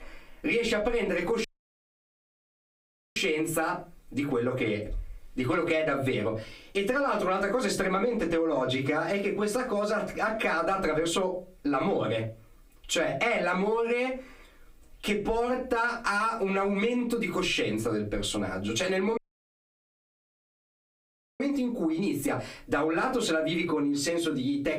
riesce a prendere coscienza di quello che è, di quello che è davvero e tra l'altro un'altra cosa estremamente teologica è che questa cosa t- accada attraverso l'amore, cioè è l'amore che porta a un aumento di coscienza del personaggio, cioè nel momento in cui inizia, da un lato se la vivi con il senso di